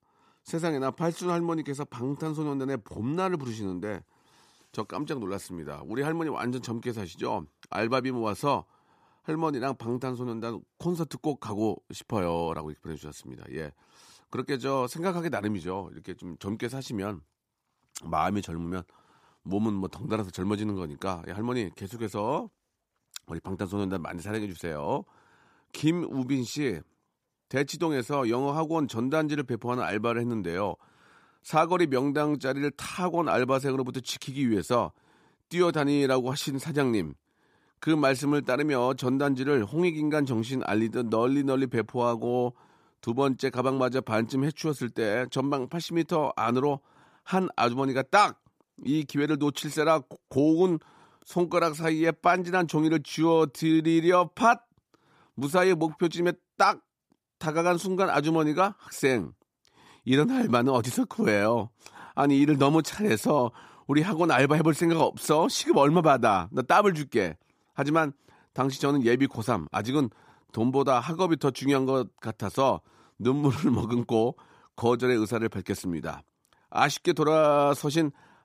세상에나 팔순 할머니께서 방탄소년단의 봄날을 부르시는데 저 깜짝 놀랐습니다 우리 할머니 완전 젊게 사시죠 알바비 모아서 할머니랑 방탄소년단 콘서트 꼭 가고 싶어요 라고 보내주셨습니다. 예. 그렇게 저 생각하기 나름이죠. 이렇게 좀 젊게 사시면 마음이 젊으면 몸은 뭐 덩달아서 젊어지는 거니까 할머니 계속해서 우리 방탄소년단 많이 사랑해주세요. 김우빈 씨 대치동에서 영어학원 전단지를 배포하는 알바를 했는데요. 사거리 명당 자리를 타학원 알바생으로부터 지키기 위해서 뛰어다니라고 하신 사장님. 그 말씀을 따르며 전단지를 홍익인간 정신 알리듯 널리 널리 배포하고 두 번째 가방마저 반쯤 해치웠을 때 전방 80미터 안으로 한 아주머니가 딱이 기회를 놓칠세라 고운 손가락 사이에 반진한 종이를 쥐어드리려 팟 무사히 목표점에딱 다가간 순간 아주머니가 학생 이런 알바는 어디서 구해요 아니 일을 너무 잘해서 우리 학원 알바 해볼 생각 없어 시급 얼마 받아 나 땀을 줄게 하지만, 당시 저는 예비 고삼 아직은 돈보다 학업이 더 중요한 것 같아서 눈물을 머금고, 거절의 의사를 밝혔습니다. 아쉽게 돌아서신